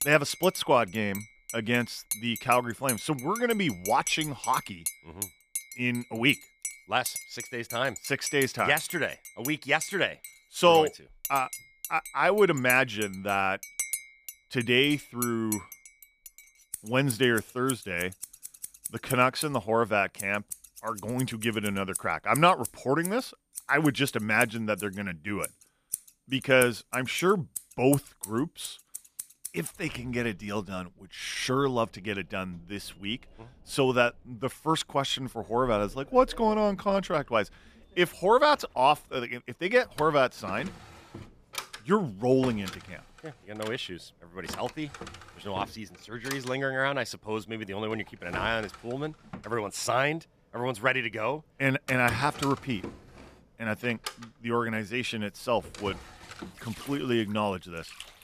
They have a split squad game against the Calgary Flames, so we're going to be watching hockey mm-hmm. in a week—less six days' time. Six days' time. Yesterday, a week yesterday. So, uh, I, I would imagine that today through Wednesday or Thursday, the Canucks and the Horvat camp are going to give it another crack. I'm not reporting this. I would just imagine that they're going to do it because I'm sure both groups if they can get a deal done would sure love to get it done this week mm-hmm. so that the first question for horvat is like what's going on contract wise if horvat's off if they get horvat signed you're rolling into camp yeah you got no issues everybody's healthy there's no off-season surgeries lingering around i suppose maybe the only one you're keeping an eye on is pullman everyone's signed everyone's ready to go And and i have to repeat and i think the organization itself would completely acknowledge this